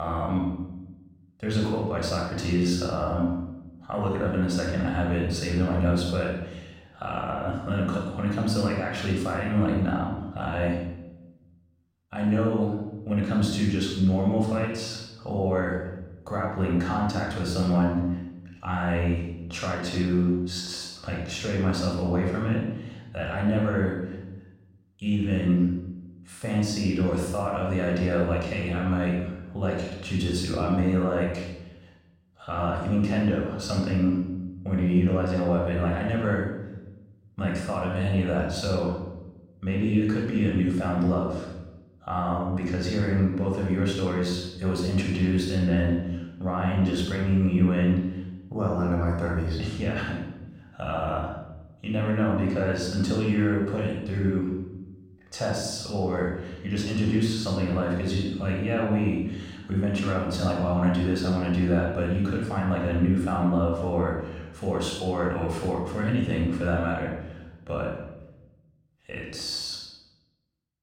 um, there's a quote by socrates um, i'll look it up in a second i have it saved in my notes but uh, when it comes to like actually fighting, like, nah, I, I know when it comes to just normal fights or grappling contact with someone, I try to like stray myself away from it. That I never even fancied or thought of the idea of like, hey, I might like jujitsu, I may like, uh, even kendo, something when you're utilizing a weapon. Like, I never like thought of any of that so maybe it could be a newfound love um because hearing both of your stories it was introduced and then Ryan just bringing you in well into my 30s yeah uh you never know because until you're put it through tests or you just introduce something in life because you like yeah we we venture out and say like oh i want to do this i want to do that but you could find like a newfound love or for sport or for for anything for that matter but it's